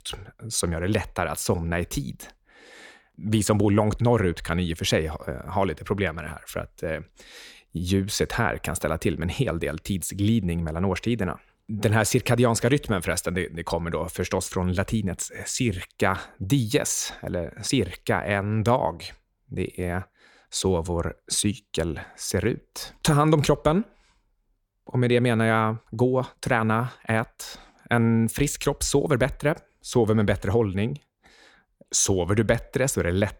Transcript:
som gör det lättare att somna i tid. Vi som bor långt norrut kan i och för sig ha lite problem med det här, för att ljuset här kan ställa till med en hel del tidsglidning mellan årstiderna. Den här cirkadianska rytmen förresten, det kommer då förstås från latinets cirka dies, eller cirka en dag. Det är så vår cykel ser ut. Ta hand om kroppen. Och med det menar jag gå, träna, ät. En frisk kropp sover bättre, sover med bättre hållning. Sover du bättre så är det